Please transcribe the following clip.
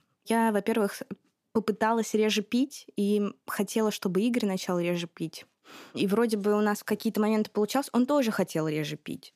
Я, во-первых, попыталась реже пить, и хотела, чтобы Игорь начал реже пить. И вроде бы у нас в какие-то моменты получалось, он тоже хотел реже пить.